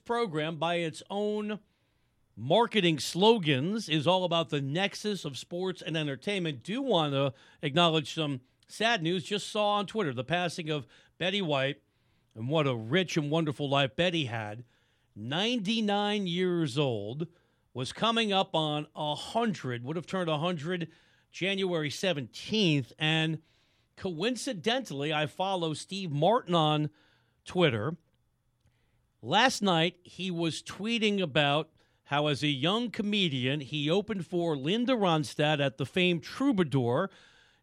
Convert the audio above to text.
program, by its own marketing slogans, is all about the nexus of sports and entertainment, I do want to acknowledge some sad news. Just saw on Twitter the passing of Betty White and what a rich and wonderful life Betty had. 99 years old was coming up on a hundred would have turned a hundred january 17th and coincidentally i follow steve martin on twitter last night he was tweeting about how as a young comedian he opened for linda ronstadt at the famed troubadour